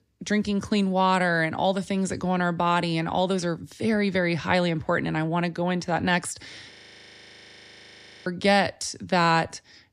drinking clean water and all the things that go on our body and all those are very very highly important and i want to go into that next forget that